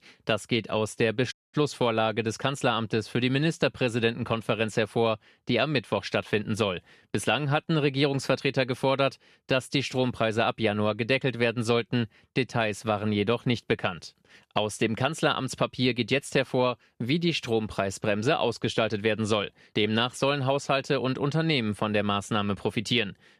Das geht aus der Beschlussvorlage des Kanzleramtes für die Ministerpräsidentenkonferenz hervor, die am Mittwoch stattfinden soll. Bislang hatten Regierungsvertreter gefordert, dass die Strompreise ab Januar gedeckelt werden sollten. Details waren jedoch nicht bekannt. Aus dem Kanzleramtspapier geht jetzt hervor, wie die Strompreisbremse ausgestaltet werden soll. Demnach sollen Haushalte und Unternehmen von der Maßnahme profitieren.